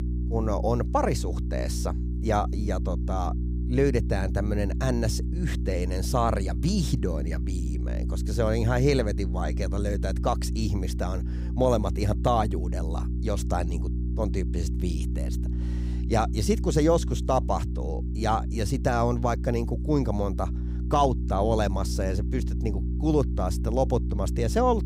kun on parisuhteessa. Ja, ja tota. Löydetään tämmöinen ns-yhteinen sarja vihdoin ja viimein, koska se on ihan helvetin vaikeaa löytää, että kaksi ihmistä on molemmat ihan taajuudella jostain niin kuin ton tyyppisestä viihteestä. Ja, ja sitten kun se joskus tapahtuu ja, ja sitä on vaikka niin kuin kuinka monta kautta olemassa ja se pystyt niin kuin kuluttaa sitä loputtomasti ja se on